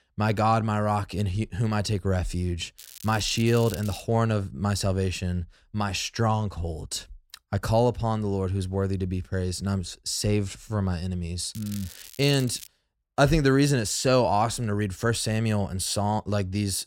my God my rock in he- whom I take refuge my shield and the horn of my salvation my stronghold i call upon the lord who's worthy to be praised and i'm saved from my enemies mm. and i think the reason it's so awesome to read first samuel and Psalm, like these